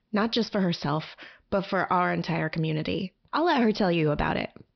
not just for herself, but for our entire community. I'll let her tell you about it.